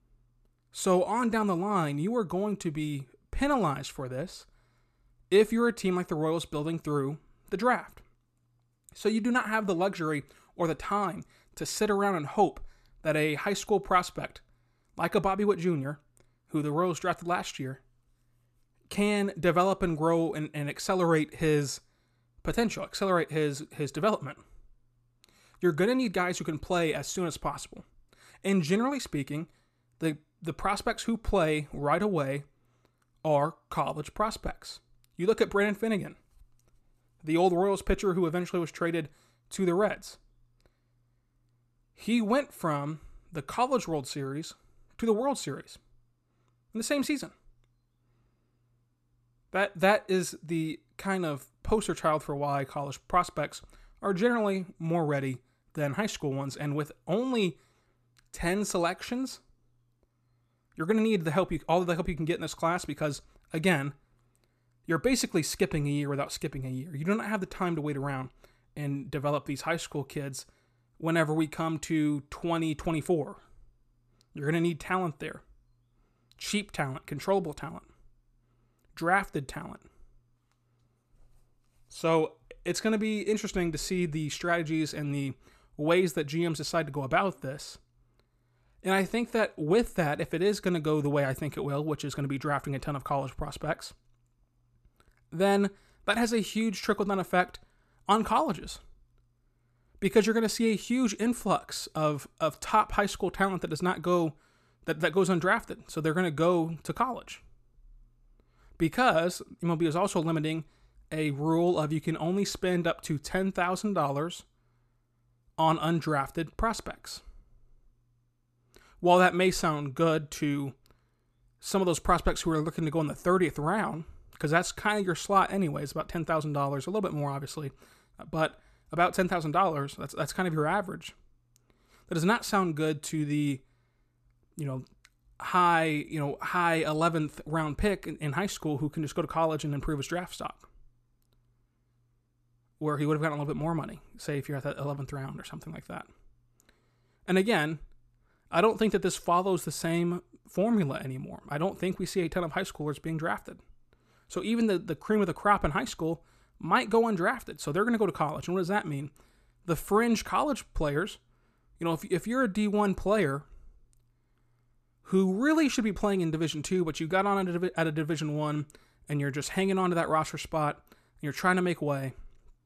So, on down the line, you are going to be penalized for this if you're a team like the Royals building through the draft. So, you do not have the luxury or the time to sit around and hope that a high school prospect like a Bobby Wood Jr., who the Royals drafted last year, can develop and grow and, and accelerate his potential, accelerate his, his development. You're gonna need guys who can play as soon as possible. And generally speaking, the the prospects who play right away are college prospects. You look at Brandon Finnegan, the old Royals pitcher who eventually was traded to the Reds. He went from the College World Series to the World Series in the same season. That, that is the kind of poster child for why college prospects are generally more ready than high school ones, and with only ten selections, you're going to need the help you all the help you can get in this class. Because again, you're basically skipping a year without skipping a year. You do not have the time to wait around and develop these high school kids. Whenever we come to twenty twenty four, you're going to need talent there, cheap talent, controllable talent. Drafted talent. So it's going to be interesting to see the strategies and the ways that GMs decide to go about this. And I think that with that, if it is going to go the way I think it will, which is going to be drafting a ton of college prospects, then that has a huge trickle-down effect on colleges. Because you're going to see a huge influx of of top high school talent that does not go that, that goes undrafted. So they're going to go to college. Because MLB is also limiting a rule of you can only spend up to ten thousand dollars on undrafted prospects. While that may sound good to some of those prospects who are looking to go in the thirtieth round, because that's kind of your slot anyways, about ten thousand dollars, a little bit more, obviously, but about ten thousand dollars, that's that's kind of your average. That does not sound good to the, you know high, you know, high 11th round pick in high school who can just go to college and improve his draft stock. Where he would have gotten a little bit more money, say, if you're at that 11th round or something like that. And again, I don't think that this follows the same formula anymore. I don't think we see a ton of high schoolers being drafted. So even the the cream of the crop in high school might go undrafted. So they're going to go to college. And what does that mean? The fringe college players, you know, if, if you're a D1 player... Who really should be playing in Division Two, but you got on at a Division One, and you're just hanging on to that roster spot and you're trying to make way.